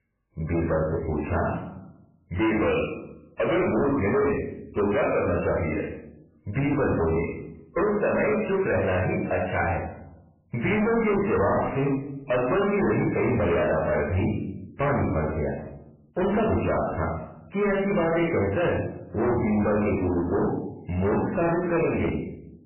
बीरबल से पूछा बीरबल अगर मूर्ख मिले तो क्या करना चाहिए बीरबल बोले उस समय चुप रहना ही अच्छा है बीरबल के इस जवाब से अकबर की रही सही मर्यादा पर भी पानी पड़ गया उनका विचार था कि ऐसी बातें कहकर वो बीरबल के गुरु को मूर्ख साबित करेंगे